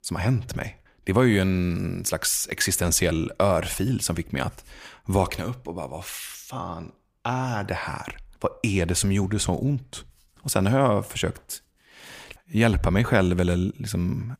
som har hänt mig. Det var ju en slags existentiell örfil som fick mig att vakna upp och bara, vad fan är det här? Vad är det som gjorde så ont? Och sen har jag försökt hjälpa mig själv eller liksom